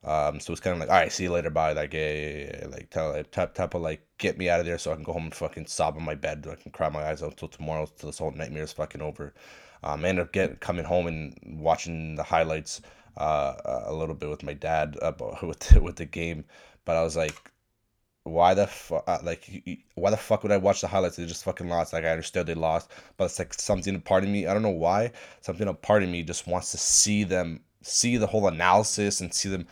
Um so it's kinda of like, Alright, see you later bye, like yeah, yeah, yeah. like tell tap of like get me out of there so I can go home and fucking sob in my bed so I can cry my eyes out until tomorrow till this whole nightmare is fucking over. Um, I ended up getting coming home and watching the highlights uh, a little bit with my dad uh, with the, with the game, but I was like, why the fuck? Uh, like, why the fuck would I watch the highlights? They just fucking lost. Like, I understood they lost, but it's like something part of me I don't know why something a part of me just wants to see them see the whole analysis and see them